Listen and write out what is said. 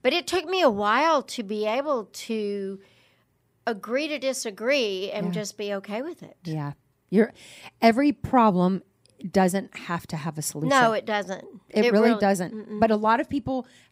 But it took me a while to be able to agree to disagree and yeah. just be okay with it. Yeah. You're, every problem doesn't have to have a solution. No, it doesn't. It, it really, really doesn't. Mm-mm. But a lot of people